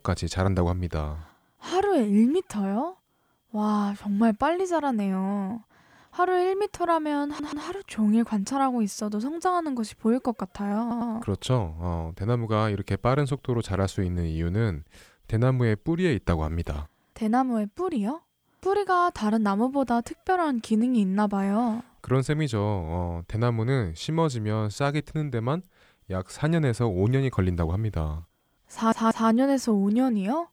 자란다고 합니다. 하루에 1m요? 와, 정말 빨리 자라네요. 하루 1미터라면 하루 종일 관찰하고 있어도 성장하는 것이 보일 것 같아요. 그렇죠. 어, 대나무가 이렇게 빠른 속도로 자랄 수 있는 이유는 대나무의 뿌리에 있다고 합니다. 대나무의 뿌리요? 뿌리가 다른 나무보다 특별한 기능이 있나봐요. 그런 셈이죠. 어, 대나무는 심어지면 싹이 트는데만 약 4년에서 5년이 걸린다고 합니다. 4년에서 5년이요?